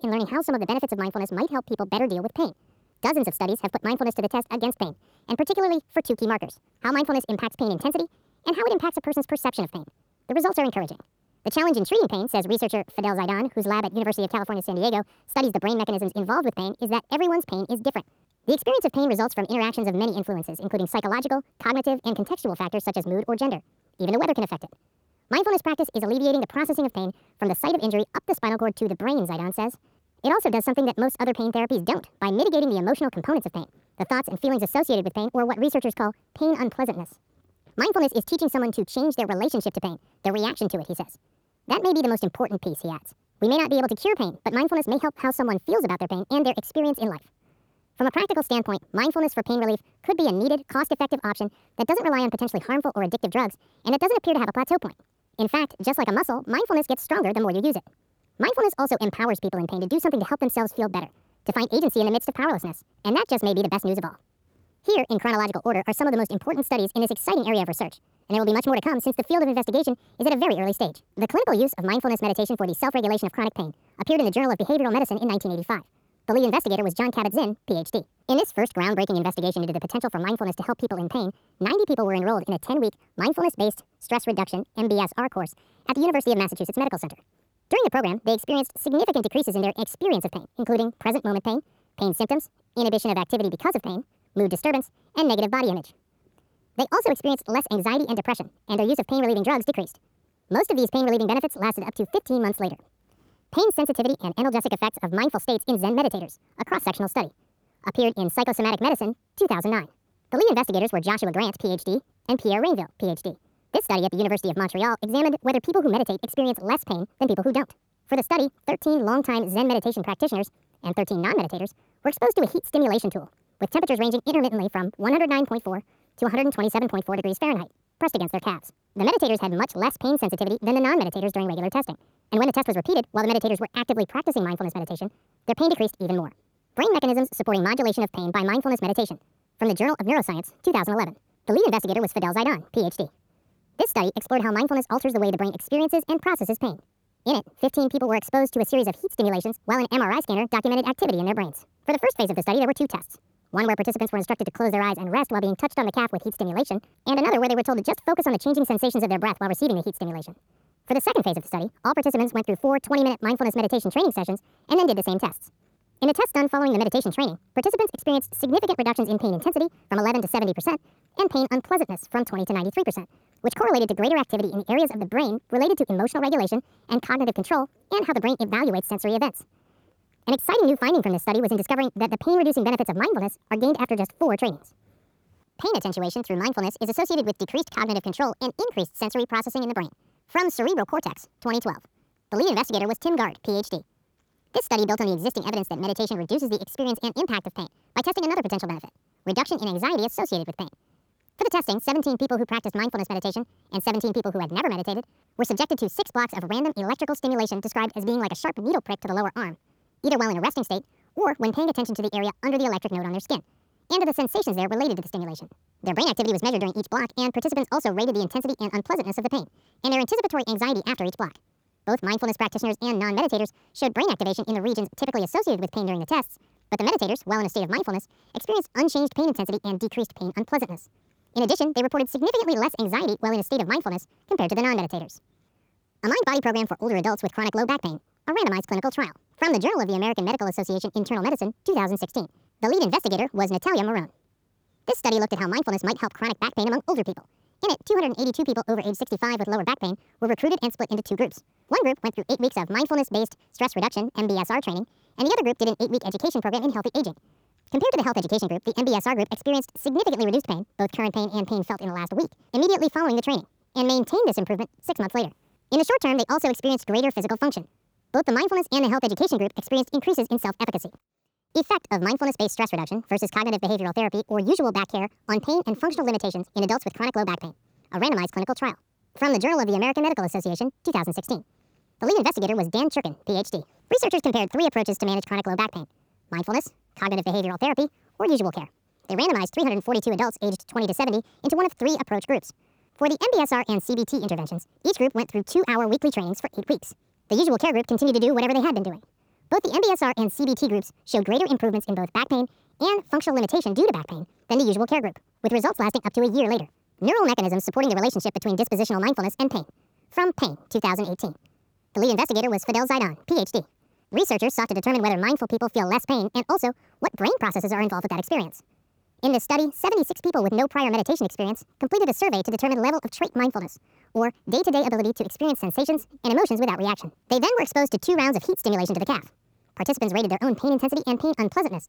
in learning how some of the benefits of mindfulness might help people better deal with pain. Dozens of studies have put mindfulness to the test against pain, and particularly for two key markers: how mindfulness impacts pain intensity and how it impacts a person's perception of pain. The results are encouraging. The challenge in treating pain, says researcher Fidel Zaidan, whose lab at University of California San Diego Studies the brain mechanisms involved with pain is that everyone's pain is different. The experience of pain results from interactions of many influences, including psychological, cognitive, and contextual factors such as mood or gender. Even the weather can affect it. Mindfulness practice is alleviating the processing of pain from the site of injury up the spinal cord to the brain, Zidon says. It also does something that most other pain therapies don't. By mitigating the emotional components of pain, the thoughts and feelings associated with pain, or what researchers call pain unpleasantness. Mindfulness is teaching someone to change their relationship to pain, their reaction to it, he says. That may be the most important piece, he adds. We may not be able to cure pain, but mindfulness may help how someone feels about their pain and their experience in life. From a practical standpoint, mindfulness for pain relief. Could be a needed, cost effective option that doesn't rely on potentially harmful or addictive drugs and that doesn't appear to have a plateau point. In fact, just like a muscle, mindfulness gets stronger the more you use it. Mindfulness also empowers people in pain to do something to help themselves feel better, to find agency in the midst of powerlessness, and that just may be the best news of all. Here, in chronological order, are some of the most important studies in this exciting area of research. And there will be much more to come since the field of investigation is at a very early stage. The clinical use of mindfulness meditation for the self regulation of chronic pain appeared in the Journal of Behavioral Medicine in 1985. The lead investigator was John Kabat Zinn, Ph.D. In this first groundbreaking investigation into the potential for mindfulness to help people in pain, 90 people were enrolled in a 10 week mindfulness based stress reduction MBSR course. At the University of Massachusetts Medical Center. During the program, they experienced significant decreases in their experience of pain, including present moment pain, pain symptoms, inhibition of activity because of pain, mood disturbance, and negative body image. They also experienced less anxiety and depression, and their use of pain relieving drugs decreased. Most of these pain relieving benefits lasted up to 15 months later. Pain Sensitivity and Analgesic Effects of Mindful States in Zen Meditators, a Cross Sectional Study, appeared in Psychosomatic Medicine, 2009. The lead investigators were Joshua Grant, PhD, and Pierre Rainville, PhD. This study at the University of Montreal examined whether people who meditate experience less pain than people who don't. For the study, 13 longtime Zen meditation practitioners and 13 non meditators were exposed to a heat stimulation tool with temperatures ranging intermittently from 109.4 to 127.4 degrees Fahrenheit, pressed against their calves. The meditators had much less pain sensitivity than the non meditators during regular testing, and when the test was repeated while the meditators were actively practicing mindfulness meditation, their pain decreased even more. Brain Mechanisms Supporting Modulation of Pain by Mindfulness Meditation. From the Journal of Neuroscience, 2011. The lead investigator was Fidel Zaidan, PhD. This study explored how mindfulness alters the way the brain experiences and processes pain. In it, 15 people were exposed to a series of heat stimulations while an MRI scanner documented activity in their brains. For the first phase of the study, there were two tests. One where participants were instructed to close their eyes and rest while being touched on the calf with heat stimulation, and another where they were told to just focus on the changing sensations of their breath while receiving the heat stimulation. For the second phase of the study, all participants went through four 20 minute mindfulness meditation training sessions and then did the same tests. In the tests done following the meditation training, participants experienced significant reductions in pain intensity from 11 to 70%. And pain unpleasantness from 20 to 93%, which correlated to greater activity in the areas of the brain related to emotional regulation and cognitive control and how the brain evaluates sensory events. An exciting new finding from this study was in discovering that the pain reducing benefits of mindfulness are gained after just four trainings. Pain attenuation through mindfulness is associated with decreased cognitive control and increased sensory processing in the brain. From Cerebral Cortex, 2012. The lead investigator was Tim Gard, PhD. This study built on the existing evidence that meditation reduces the experience and impact of pain by testing another potential benefit reduction in anxiety associated with pain. For the testing, 17 people who practiced mindfulness meditation. And 17 people who had never meditated were subjected to six blocks of random electrical stimulation described as being like a sharp needle prick to the lower arm, either while in a resting state or when paying attention to the area under the electric node on their skin and to the sensations there related to the stimulation. Their brain activity was measured during each block, and participants also rated the intensity and unpleasantness of the pain and their anticipatory anxiety after each block. Both mindfulness practitioners and non meditators showed brain activation in the regions typically associated with pain during the tests, but the meditators, while in a state of mindfulness, experienced unchanged pain intensity and decreased pain unpleasantness. In addition, they reported significantly less anxiety while in a state of mindfulness compared to the non meditators. A mind body program for older adults with chronic low back pain, a randomized clinical trial. From the Journal of the American Medical Association Internal Medicine, 2016. The lead investigator was Natalia Morone. This study looked at how mindfulness might help chronic back pain among older people. In it, 282 people over age 65 with lower back pain were recruited and split into two groups. One group went through eight weeks of mindfulness based stress reduction MBSR training, and the other group did an eight week education program in healthy aging. Compared to the health education group, the MBSR group experienced significantly reduced pain, both current pain and pain felt in the last week, immediately following the training, and maintained this improvement six months later. In the short term, they also experienced greater physical function. Both the mindfulness and the health education group experienced increases in self efficacy. Effect of mindfulness based stress reduction versus cognitive behavioral therapy or usual back care. On pain and functional limitations in adults with chronic low back pain, a randomized clinical trial. From the Journal of the American Medical Association, 2016. The lead investigator was Dan Cherkin, PhD. Researchers compared three approaches to manage chronic low back pain mindfulness, cognitive behavioral therapy, or usual care. They randomized 342 adults aged 20 to 70 into one of three approach groups. For the MBSR and CBT interventions, each group went through two hour weekly trainings for eight weeks. The usual care group continued to do whatever they had been doing. Both the MBSR and CBT groups showed greater improvements in both back pain and functional limitation due to back pain than the usual care group, with results lasting up to a year later. Neural mechanisms supporting the relationship between dispositional mindfulness and pain. From pain. 2018. The lead investigator was Fidel Zaidan, PhD. Researchers sought to determine whether mindful people feel less pain and also what brain processes are involved with that experience. In this study, 76 people with no prior meditation experience completed a survey to determine level of trait mindfulness, or day to day ability to experience sensations and emotions without reaction. They then were exposed to two rounds of heat stimulation to the calf. Participants rated their own pain intensity and pain unpleasantness,